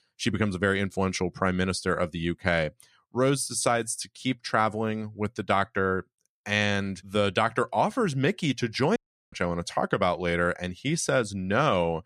she becomes a very influential prime minister of the uk Rose decides to keep traveling with the doctor, and the doctor offers Mickey to join which I want to talk about later. And he says no.